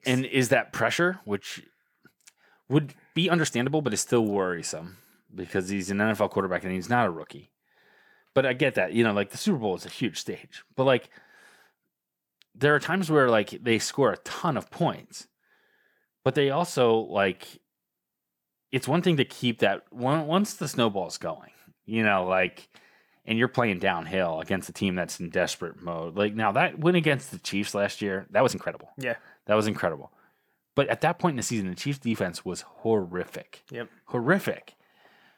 And is that pressure which would be understandable but it's still worrisome because he's an NFL quarterback and he's not a rookie. But I get that, you know, like the Super Bowl is a huge stage. But like there are times where like they score a ton of points. But they also like. It's one thing to keep that once the snowball's going, you know, like, and you're playing downhill against a team that's in desperate mode. Like now that win against the Chiefs last year, that was incredible. Yeah, that was incredible. But at that point in the season, the Chiefs' defense was horrific. Yep, horrific.